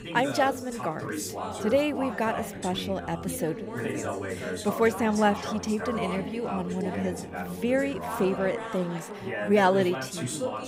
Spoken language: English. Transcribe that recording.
I'm Jasmine Garst. Today, we've got a special episode for you. Before Sam left, he taped an interview on one of his very favorite things reality TV.